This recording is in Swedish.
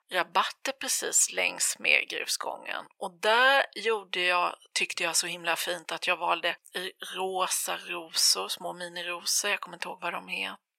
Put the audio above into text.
rabatter precis längs med grusgången. Och där gjorde jag, tyckte jag så himla fint att jag valde rosa rosor, små minirosor, jag kommer inte ihåg vad de heter.